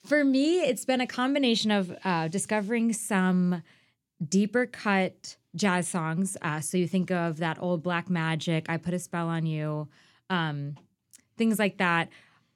for me it's been a combination of uh discovering some deeper cut jazz songs uh so you think of that old black magic i put a spell on you um things like that